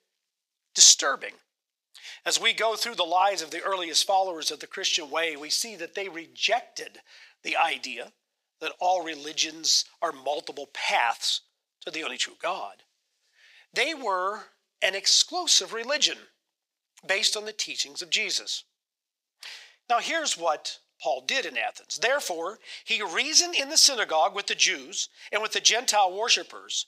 disturbing. As we go through the lives of the earliest followers of the Christian way, we see that they rejected the idea that all religions are multiple paths to the only true God. They were an exclusive religion based on the teachings of Jesus. Now, here's what Paul did in Athens. Therefore, he reasoned in the synagogue with the Jews and with the Gentile worshipers